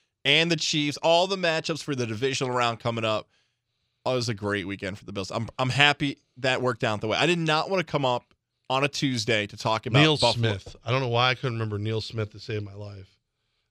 and the chiefs all the matchups for the divisional round coming up oh, it was a great weekend for the bills i'm I'm happy that worked out the way i did not want to come up on a tuesday to talk about neil smith i don't know why i couldn't remember neil smith to save my life